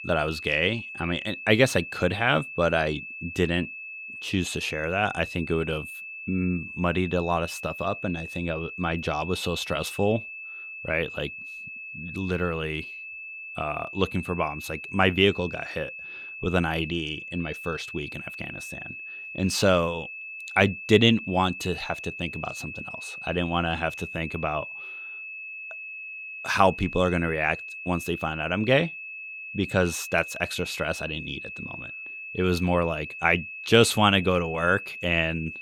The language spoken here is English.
that I was gay. I mean, I guess I could have, but I didn't choose to share that. I think it would have muddied a lot of stuff up. And I think I w- my job was so stressful, right? Like literally uh, looking for bombs. Like my vehicle got hit with an ID in my first week in Afghanistan. And so I didn't want to have to think about something else. I didn't want to have to think about. How people are going to react once they find out I'm gay, because that's extra stress I didn't need at the moment. It was more like I just want to go to work and